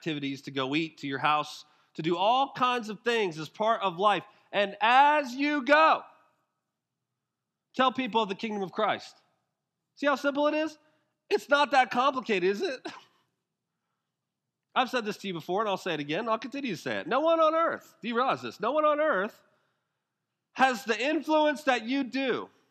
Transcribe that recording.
to go eat, to your house, to do all kinds of things as part of life. And as you go, tell people of the kingdom of Christ. See how simple it is? It's not that complicated, is it? I've said this to you before, and I'll say it again. I'll continue to say it. No one on Earth. Do you realize this? No one on Earth has the influence that you do,